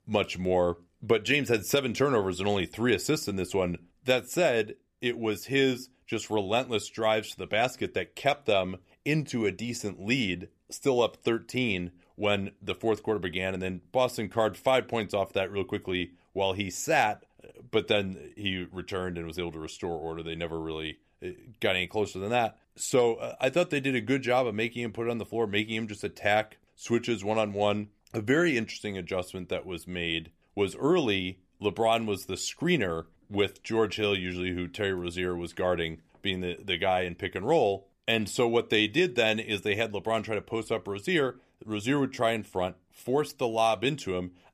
much more. but james had seven turnovers and only three assists in this one. that said, it was his just relentless drives to the basket that kept them into a decent lead, still up 13 when the fourth quarter began, and then boston carved five points off that real quickly while he sat. But then he returned and was able to restore order. They never really got any closer than that. So uh, I thought they did a good job of making him put it on the floor, making him just attack switches one-on-one. A very interesting adjustment that was made was early, LeBron was the screener with George Hill, usually who Terry Rozier was guarding, being the, the guy in pick and roll. And so what they did then is they had LeBron try to post up Rozier. Rozier would try in front, force the lob into him,